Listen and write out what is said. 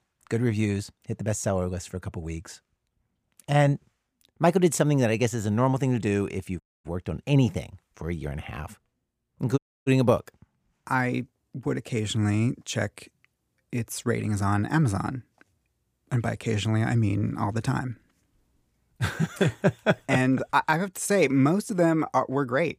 good reviews. hit the bestseller list for a couple weeks. and michael did something that i guess is a normal thing to do if you've worked on anything for a year and a half, including a book. i would occasionally check its ratings on amazon. And by occasionally, I mean all the time. and I have to say, most of them are, were great.